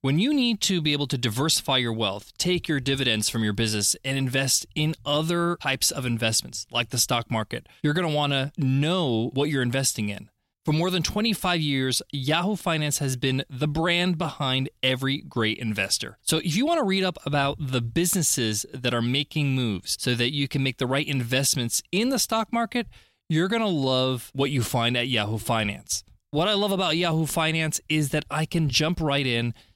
When you need to be able to diversify your wealth, take your dividends from your business and invest in other types of investments like the stock market. You're going to want to know what you're investing in. For more than 25 years, Yahoo Finance has been the brand behind every great investor. So if you want to read up about the businesses that are making moves so that you can make the right investments in the stock market, you're going to love what you find at Yahoo Finance. What I love about Yahoo Finance is that I can jump right in,